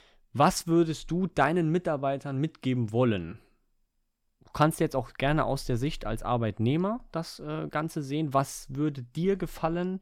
Was würdest du deinen Mitarbeitern mitgeben wollen? Du kannst jetzt auch gerne aus der Sicht als Arbeitnehmer das äh, Ganze sehen. Was würde dir gefallen,